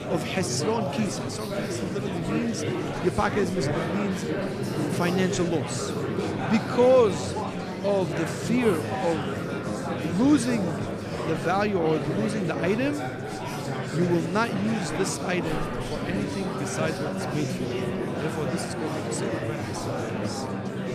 Of hesron keys. Hasron keys literally means your package is missing, but means financial loss. Because of the fear of losing the value or losing the item, you will not use this item for anything besides what it's made for. Therefore, this is called mukse mahmat hasron keys.